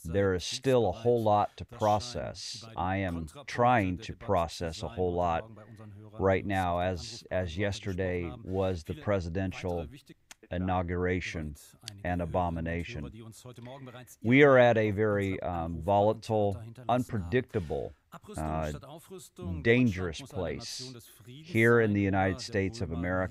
there is still a whole lot to process. I am trying to process a whole lot right now, as, as yesterday was the presidential inauguration and abomination. we are at a very um, volatile, unpredictable, uh, dangerous place here in the united states of